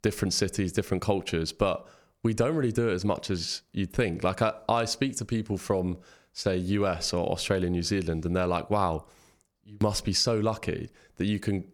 different cities, different cultures. But we don't really do it as much as you'd think. Like, I, I speak to people from, say, US or Australia, New Zealand, and they're like, wow, you must be so lucky that you can